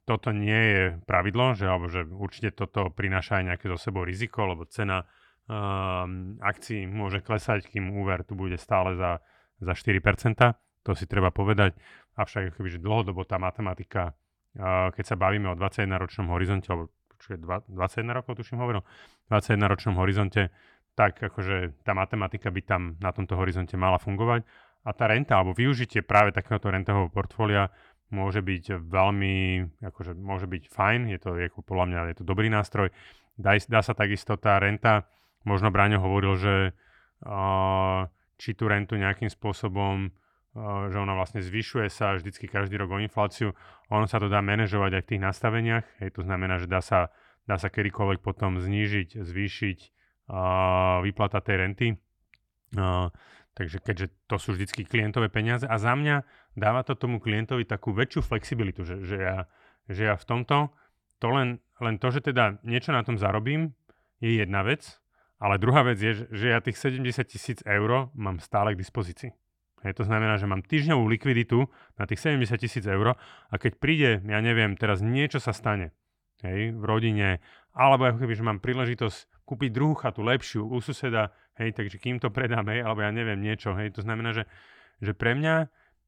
toto nie je pravidlo, že, alebo že určite toto prináša aj nejaké zo sebou riziko, lebo cena Uh, akcií môže klesať, kým úver tu bude stále za, za 4%, to si treba povedať. Avšak akoby, že dlhodobo tá matematika, uh, keď sa bavíme o 21-ročnom lebo, je dva, 21 ročnom horizonte, alebo 21 rokov tuším 21 ročnom horizonte, tak akože tá matematika by tam na tomto horizonte mala fungovať a tá renta, alebo využitie práve takéhoto rentového portfólia môže byť veľmi, akože môže byť fajn, je to, je, podľa mňa, je to dobrý nástroj. dá, dá sa takisto tá renta, Možno Bráňo hovoril, že či tú rentu nejakým spôsobom, že ona vlastne zvyšuje sa vždycky každý rok o infláciu, ono sa to dá manažovať aj v tých nastaveniach. Je to znamená, že dá sa, dá sa kedykoľvek potom znížiť, zvýšiť výplata tej renty. Takže keďže to sú vždycky klientové peniaze a za mňa dáva to tomu klientovi takú väčšiu flexibilitu, že, že, ja, že ja v tomto, to len, len to, že teda niečo na tom zarobím, je jedna vec. Ale druhá vec je, že ja tých 70 tisíc eur mám stále k dispozícii. Hej, to znamená, že mám týždňovú likviditu na tých 70 tisíc eur a keď príde, ja neviem, teraz niečo sa stane hej, v rodine, alebo ja keby, že mám príležitosť kúpiť druhú chatu lepšiu u suseda, hej, takže kým to predám, hej, alebo ja neviem niečo. Hej, to znamená, že, že pre mňa